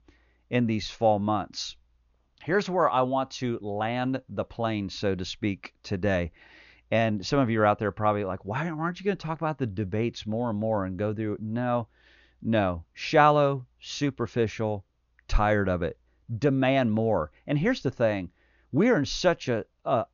in these fall months. Here's where I want to land the plane, so to speak, today. And some of you are out there probably like, why aren't you going to talk about the debates more and more and go through? No, no. Shallow, superficial, tired of it. Demand more. And here's the thing we are in such a